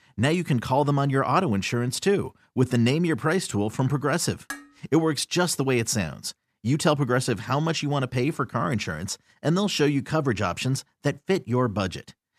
Now you can call them on your auto insurance too with the Name Your Price tool from Progressive. It works just the way it sounds. You tell Progressive how much you want to pay for car insurance, and they'll show you coverage options that fit your budget.